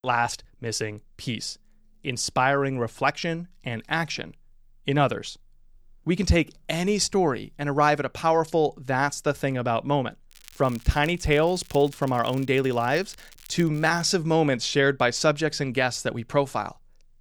last missing piece inspiring reflection and action in others. We can take any story and arrive at a powerful, that's the thing about moment, from tiny tales pulled from our own daily lives. To massive moments shared by subjects and guests that we profile,